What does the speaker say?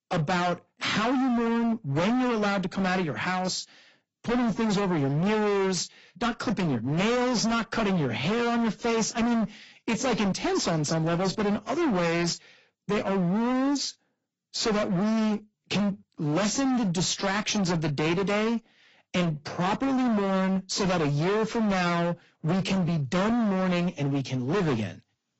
about how you mourn when you're allowed to come out of your house Putting things over your mirrors, not clipping your nails, not cutting your hair on your face. I mean, it's like intense on some levels, but in other ways, they are rules so that we can lessen the distractions of the day to day and properly mourn so that a year from now we can be done mourning and we can live again.